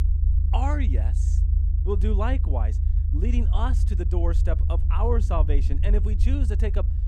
Our yes will do likewise leading us to the doorstep of our salvation and if we choose to take up